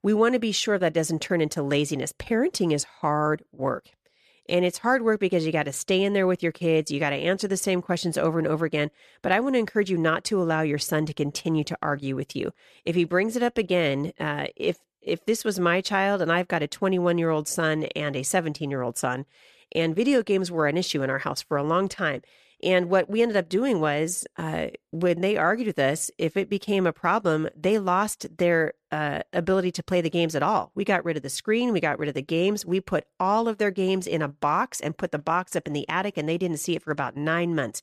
We want to be sure that doesn't turn into laziness. Parenting is hard work. And it's hard work because you got to stay in there with your kids. You got to answer the same questions over and over again. But I want to encourage you not to allow your son to continue to argue with you. If he brings it up again, uh, if if this was my child, and I've got a twenty one year old son and a seventeen year old son, and video games were an issue in our house for a long time. And what we ended up doing was, uh, when they argued with us, if it became a problem, they lost their uh, ability to play the games at all. We got rid of the screen, we got rid of the games. We put all of their games in a box and put the box up in the attic, and they didn't see it for about nine months.